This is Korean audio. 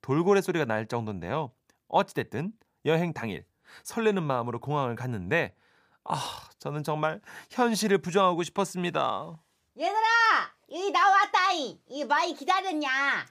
돌고래 소리가 날 정도인데요 어찌됐든 여행 당일 설레는 마음으로 공항을 갔는데 아~ 저는 정말 현실을 부정하고 싶었습니다. 얘들아 이 나왔다 이. 이~ 많이 기다렸냐